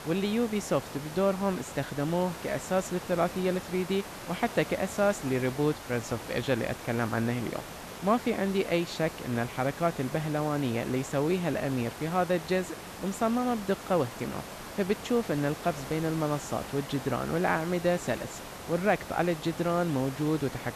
واللي يوبي سوفت بدورهم استخدموه كأساس للثلاثية 3 دي وحتى كأساس لريبوت برنس أوف بيرجا اللي أتكلم عنه اليوم ما في عندي أي شك أن الحركات البهلوانية اللي يسويها الأمير في هذا الجزء مصممة بدقة واهتمام فبتشوف أن القفز بين المنصات والجدران والأعمدة سلس والركض على الجدران موجود